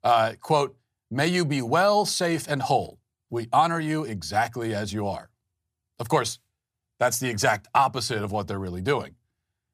uh, quote, May you be well, safe, and whole. We honor you exactly as you are. Of course, that's the exact opposite of what they're really doing.